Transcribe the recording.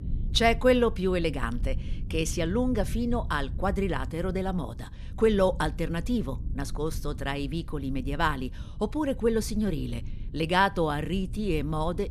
C'è quello più elegante, che si allunga fino al quadrilatero della moda, quello alternativo, nascosto tra i vicoli medievali, oppure quello signorile, legato a riti e mode